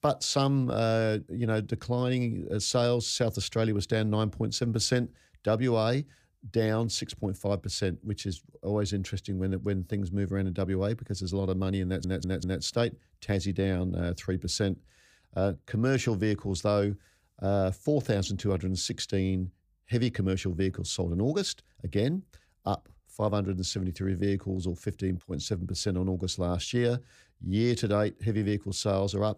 but some, uh, you know, declining sales, South Australia was down 9.7%, WA down 6.5%, which is always interesting when, when things move around in WA because there's a lot of money in that state, Tassie down uh, 3%. Uh, commercial vehicles, though, uh, 4,216 heavy commercial vehicles sold in August. Again, up 573 vehicles, or 15.7% on August last year. Year-to-date, heavy vehicle sales are up